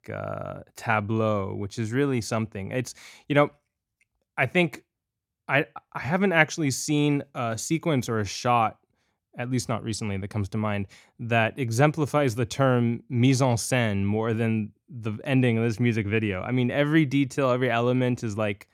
uh tableau which is really something it's you know i think I I haven't actually seen a sequence or a shot at least not recently that comes to mind that exemplifies the term mise-en-scène more than the ending of this music video. I mean every detail, every element is like